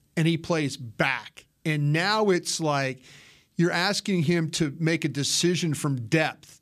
and he plays back and now it's like you're asking him to make a decision from depth